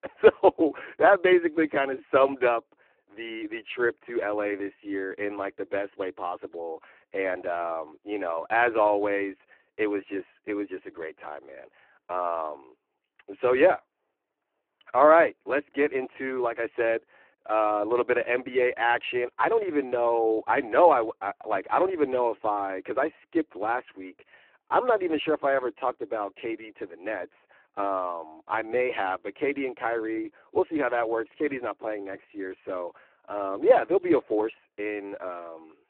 So that basically kind of summed up the the trip to LA this year in like the best way possible. and um you know, as always, it was just it was just a great time, man. Um, so yeah. All right, let's get into like I said, uh, a little bit of NBA action. I don't even know. I know I, I like. I don't even know if I because I skipped last week. I'm not even sure if I ever talked about KD to the Nets. um I may have, but KD and Kyrie, we'll see how that works. KD's not playing next year, so um yeah, there'll be a force in um